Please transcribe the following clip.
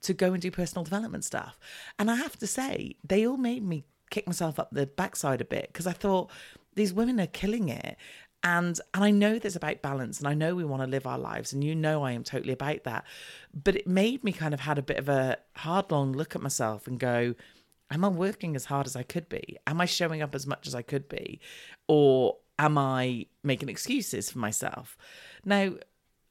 to go and do personal development stuff. And I have to say, they all made me kick myself up the backside a bit because I thought these women are killing it. And and I know there's about balance and I know we want to live our lives and you know I am totally about that. But it made me kind of had a bit of a hard long look at myself and go, Am I working as hard as I could be? Am I showing up as much as I could be? Or am i making excuses for myself now